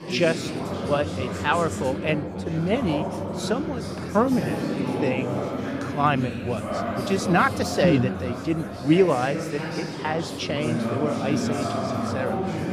just what a powerful and to many somewhat permanent thing climate was which is not to say hmm. that they didn't realize that it has changed there were ice ages etc